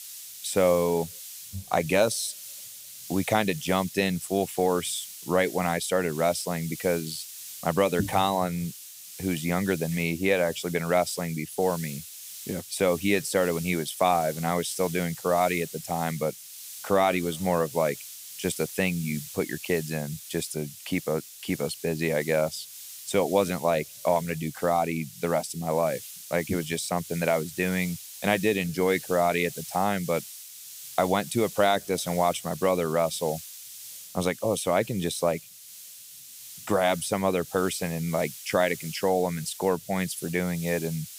So. I guess we kind of jumped in full force right when I started wrestling because my brother Colin who's younger than me, he had actually been wrestling before me. Yeah. So he had started when he was 5 and I was still doing karate at the time, but karate was more of like just a thing you put your kids in just to keep a, keep us busy, I guess. So it wasn't like, oh I'm going to do karate the rest of my life. Like it was just something that I was doing and I did enjoy karate at the time, but I went to a practice and watched my brother wrestle. I was like, oh, so I can just like grab some other person and like try to control them and score points for doing it. And